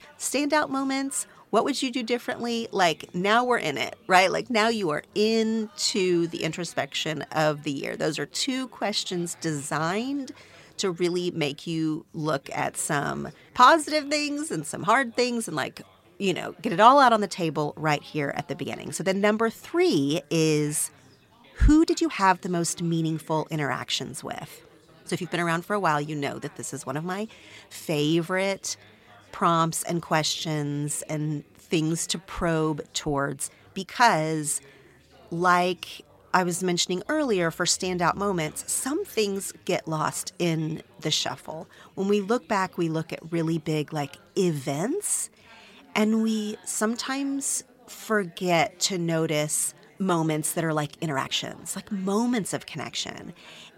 standout moments, what would you do differently? Like now we're in it, right? Like now you are into the introspection of the year. Those are two questions designed to really make you look at some positive things and some hard things and like... You know, get it all out on the table right here at the beginning. So then number three is who did you have the most meaningful interactions with? So if you've been around for a while, you know that this is one of my favorite prompts and questions and things to probe towards because like I was mentioning earlier for standout moments, some things get lost in the shuffle. When we look back, we look at really big like events. And we sometimes forget to notice moments that are like interactions, like moments of connection.